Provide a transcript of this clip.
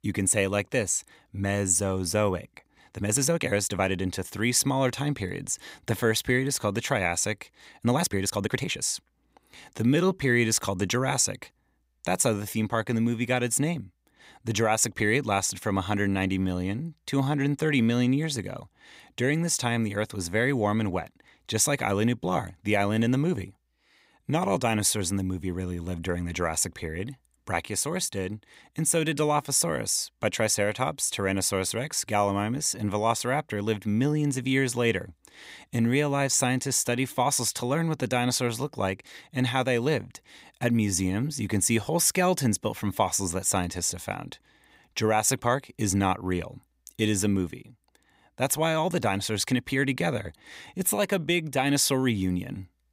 You can say it like this, Mesozoic." The Mesozoic era is divided into three smaller time periods. The first period is called the Triassic, and the last period is called the Cretaceous. The middle period is called the Jurassic. That's how the theme park in the movie got its name. The Jurassic period lasted from 190 million to 130 million years ago. During this time, the Earth was very warm and wet, just like Isla Nublar, the island in the movie. Not all dinosaurs in the movie really lived during the Jurassic period. Brachiosaurus did, and so did Dilophosaurus. But Triceratops, Tyrannosaurus Rex, Gallimimus, and Velociraptor lived millions of years later. In real life, scientists study fossils to learn what the dinosaurs looked like and how they lived. At museums, you can see whole skeletons built from fossils that scientists have found. Jurassic Park is not real; it is a movie. That's why all the dinosaurs can appear together. It's like a big dinosaur reunion.